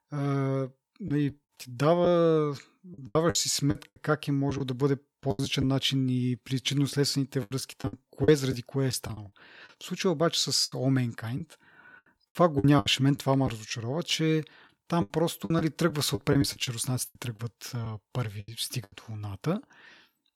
а, нали, дава, даваш си сметка как е можело да бъде по-различен начин и причинно следствените връзки там, кое е заради кое е станало. В случая обаче с All Mankind, това го нямаш. Мен това ме разочарова, че там просто нали, тръгва се от премиса, че руснаците тръгват а, първи, стигат луната